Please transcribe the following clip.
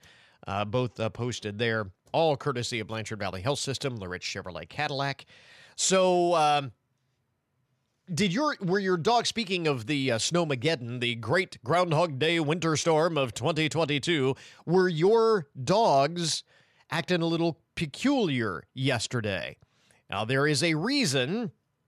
uh, both uh, posted there all courtesy of blanchard valley health system the rich chevrolet cadillac so um, did your were your dogs speaking of the uh, snow the great groundhog day winter storm of 2022 were your dogs acting a little peculiar yesterday now there is a reason